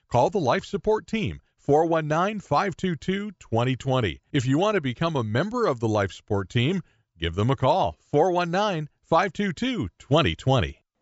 call the Life Support Team 419 522 2020. If you want to become a member of the Life Support Team, give them a call 419 522 2020.